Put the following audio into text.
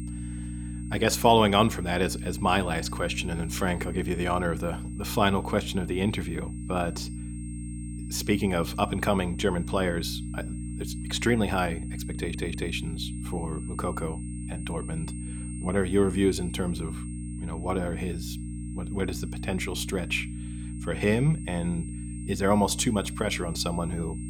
I guess following on from that is as my last question, and then Frank, I'll give you the honor of the the final question of the interview. But speaking of up and coming German players. I, there's extremely high expectations for Mukoko at Dortmund. What are your views in terms of, you know, what are his, what, where does the potential stretch for him? And is there almost too much pressure on someone who,